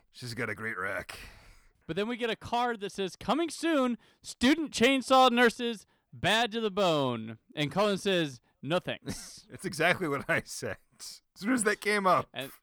she's got a great rack. But then we get a card that says, "Coming soon: Student Chainsaw Nurses, Bad to the Bone." And Colin says, "Nothing." it's exactly what I said as soon as that came up. And,